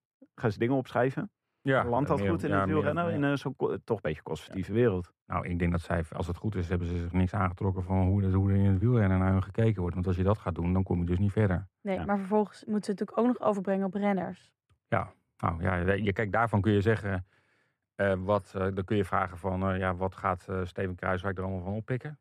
gaan ze dingen opschrijven. Ja, de land had mere, goed in ja, het wielrennen, in een mere, zo'n, toch een beetje conservatieve ja. wereld. Nou, ik denk dat zij, als het goed is, hebben ze zich niks aangetrokken van hoe er in het wielrennen naar hun gekeken wordt. Want als je dat gaat doen, dan kom je dus niet verder. Nee, ja. maar vervolgens moeten ze het natuurlijk ook nog overbrengen op renners. Ja, nou ja, kijk, daarvan kun je zeggen, eh, wat, eh, dan kun je vragen van, ja, wat gaat eh, Steven Kruijswijk er allemaal van oppikken?